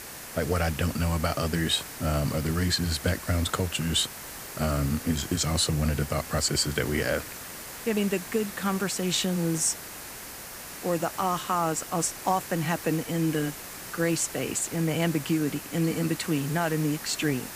like what i don't know about others um, other races backgrounds cultures um, is, is also one of the thought processes that we have. i mean the good conversations or the ahas also often happen in the gray space in the ambiguity in the in-between not in the extreme